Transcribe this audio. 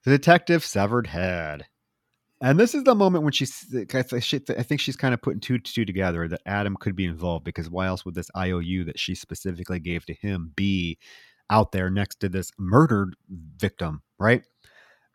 the detective severed head and this is the moment when she's i think she's kind of putting two to two together that adam could be involved because why else would this iou that she specifically gave to him be out there next to this murdered victim right